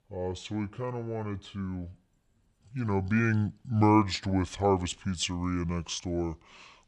so we kind of wanted to, you know, being merged with Harvest Pizzeria next door,